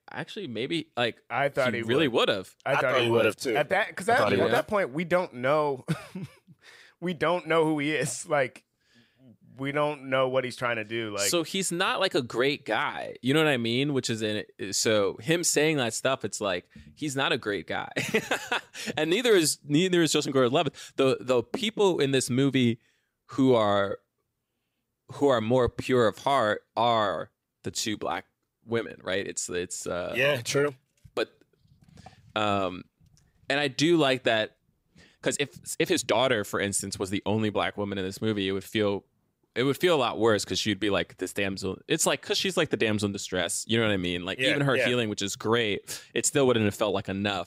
actually, maybe like, I thought he, he really would have. I, I thought he would have too. At, that, cause I I, he, at you know? that point, we don't know. we don't know who he is like we don't know what he's trying to do like so he's not like a great guy you know what i mean which is in it, so him saying that stuff it's like he's not a great guy and neither is neither is justin gordon levin the, the people in this movie who are who are more pure of heart are the two black women right it's it's uh yeah oh, true but um and i do like that Cause if if his daughter, for instance, was the only black woman in this movie, it would feel it would feel a lot worse because she'd be like this damsel. It's like cause she's like the damsel in distress. You know what I mean? Like even her healing, which is great, it still wouldn't have felt like